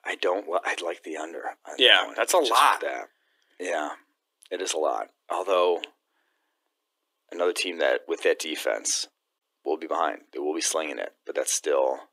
I don't, I'd like the under. Yeah, that that's a Just lot. That. Yeah, it is a lot. Although, another team that with that defense will be behind, they will be slinging it, but that's still